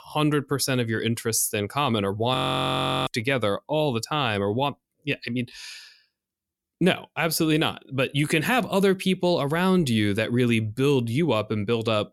100% of your interests in common or want together all the time or want. Yeah, I mean, no, absolutely not. But you can have other people around you that really build you up and build up